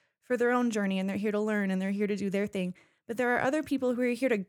for their own journey and they're here to learn and they're here to do their thing but there are other people who are here to